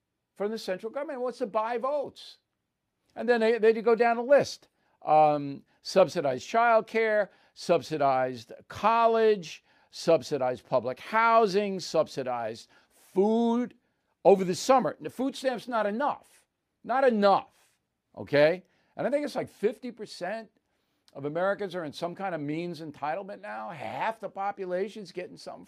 from the central government? What's the buy votes? And then they, they do go down the list: um, subsidized childcare, subsidized college, subsidized public housing, subsidized food over the summer. The food stamps not enough. Not enough. Okay. And I think it's like 50% of Americans are in some kind of means entitlement now. Half the population's getting